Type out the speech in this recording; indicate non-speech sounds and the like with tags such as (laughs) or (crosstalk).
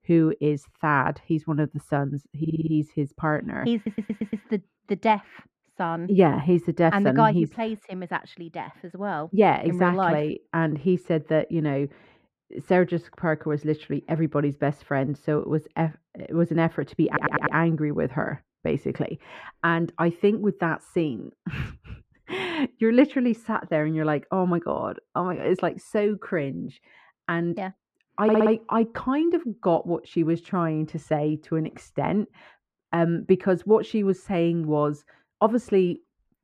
who is thad he's one of the sons he's his partner he's the, the deaf son yeah he's the deaf and the son. guy he's... who plays him is actually deaf as well yeah exactly and he said that you know Sarah Jessica Parker was literally everybody's best friend, so it was eff- it was an effort to be angry with her, basically. And I think with that scene, (laughs) you're literally sat there and you're like, "Oh my god, oh my!" God. It's like so cringe. And yeah. I I kind of got what she was trying to say to an extent, um, because what she was saying was obviously